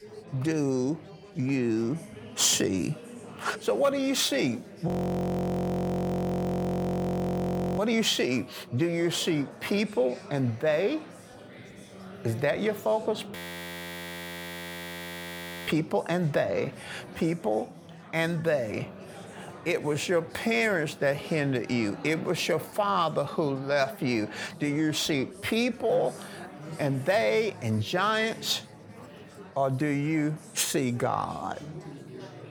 do you see? So what do you see? What do you see? Do you see people and they? Is that your focus? People and they. People and they. It was your parents that hindered you. It was your father who left you. Do you see people and they and giants or do you see God?